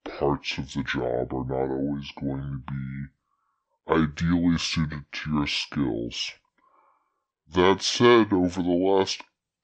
parts of the job are not always going to be ideally suited to your skills. That said, over the last